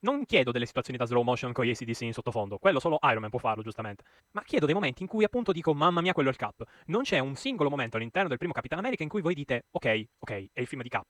non chiedo delle situazioni da slow motion con gli ACDC in sottofondo quello solo Iron Man può farlo giustamente ma chiedo dei momenti in cui appunto dico Mamma mia quello è il Cap Non c'è un singolo momento all'interno del primo Capitan America In cui voi dite Ok, ok, è il film di